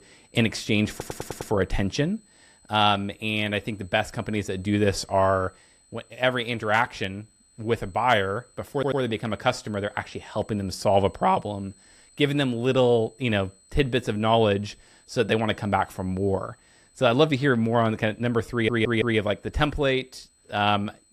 in exchange for attention? Um, and I think the best companies that do this are when every interaction with a buyer before they become a customer they're actually helping them solve a problem, giving them little you know tidbits of knowledge so that they want to come back for more. So I'd love to hear more on the kind of number three of like the template um,